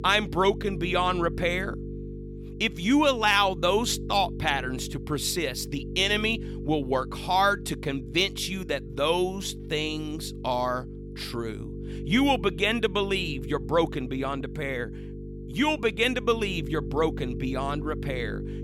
I'm broken beyond repair. If you allow those thought patterns to persist, the enemy will work hard to convince you that those things are true. You will begin to believe you're broken beyond repair. You'll begin to believe you're broken beyond repair.